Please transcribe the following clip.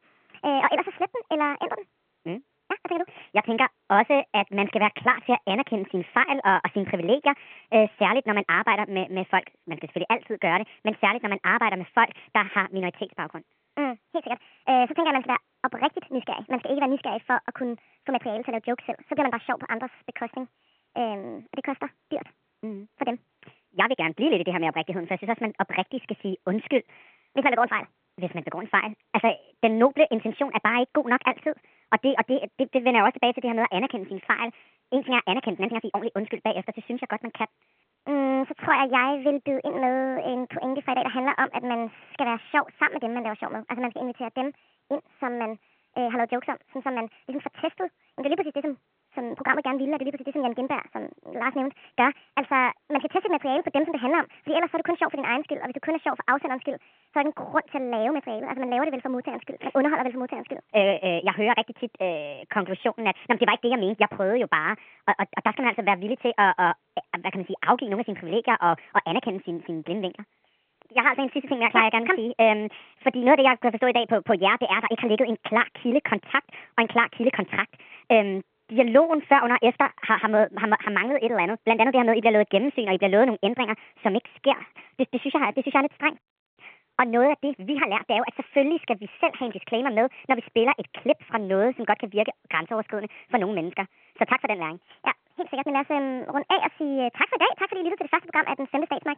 Øh, og ellers så slet den, eller ændre den. Mm. Ja, hvad tænker du? Jeg tænker. Også at man skal være klar til at anerkende sin fejl og, og sine privilegier, øh, særligt når man arbejder med, med folk, man skal selvfølgelig altid gøre det, men særligt når man arbejder med folk, der har minoritetsbaggrund. Mm, helt sikkert. Øh, så tænker jeg, at man skal være oprigtigt nysgerrig. Man skal ikke være nysgerrig for at kunne få materiale til at lave jokes selv. Så bliver man bare sjov på andres bekostning, øh, og det koster dyrt mm. for dem. Jeg vil gerne blive lidt i det her med oprigtigheden, for jeg synes også, at man oprigtigt skal sige undskyld. Hvis man begår en fejl? Hvis man begår en fejl. Altså, den noble intention er bare ikke god nok altid. Og, det, og det, det, det vender jeg også tilbage til det her med at anerkende sin fejl. En ting er at anerkende, den anden ting er at sige ordentligt undskyld bagefter. Det synes jeg godt, man kan. Mm, så tror jeg, jeg vil byde ind med en pointe fra i fredag, der handler om, at man skal være sjov sammen med dem, man laver sjov med. Altså, man skal invitere dem ind, som man øh, har lavet jokes om, sådan som man ligesom får testet. Jamen, det er lige præcis det, som, som programmet gerne ville, og det er lige præcis det, som Jan Genberg, som Lars nævnte, gør. Altså, man skal teste sit materiale på dem, som det handler om, fordi ellers så er du kun sjov for din egen skyld, og hvis du kun er sjov for afsenderens skyld, så der er der ikke grund til at lave materialet. Altså, man laver det vel for modtagerens skyld. Man underholder vel for modtagerens skyld. Øh, øh, jeg hører rigtig tit konklusionen, øh, at Nå, men det var ikke det, jeg mente. Jeg prøvede jo bare. Og, og, og der skal man altså være villig til at, at, at hvad kan man sige, afgive nogle af sine privilegier og anerkende sine sin blinde vinkler. Jeg har altså en sidste ting mere, klar, ja, jeg gerne vil kom. sige. Øhm, fordi noget af det, jeg kan forstå i dag på, på jer, det er, at der ikke har ligget en klar kildekontakt og en klar kildekontrakt. Øhm, dialogen før, under og efter har, har, må, har, har manglet et eller andet. Blandt andet det her med, at I bliver lovet gennemsyn, og I bliver lovet nogle ændringer, som ikke sker. Det, det, synes, jeg, det synes jeg er lidt strengt. Og noget af det, vi har lært, det er jo, at selvfølgelig skal vi selv have en disclaimer med, når vi spiller et klip fra noget, som godt kan virke grænseoverskridende for nogle mennesker. Så tak for den læring. Ja. Helt sikkert, men lad os øh, runde af og sige tak for i dag. Tak fordi I lyttede til det første program af den femte